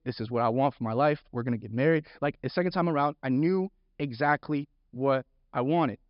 This is what I want for my life. We're going to get married." Like, the second time around, I knew exactly what I wanted.